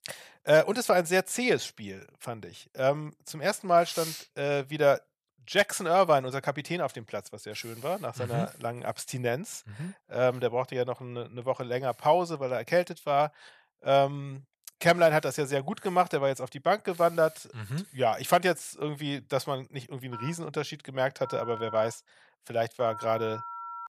Äh, und es war ein sehr zähes Spiel, fand ich. Ähm, zum ersten Mal stand äh, wieder. Jackson Irvine, unser Kapitän auf dem Platz, was sehr schön war, nach seiner mhm. langen Abstinenz. Mhm. Ähm, der brauchte ja noch eine Woche länger Pause, weil er erkältet war. Ähm, Camlein hat das ja sehr gut gemacht. Der war jetzt auf die Bank gewandert. Mhm. Ja, ich fand jetzt irgendwie, dass man nicht irgendwie einen Riesenunterschied gemerkt hatte, aber wer weiß, vielleicht war gerade.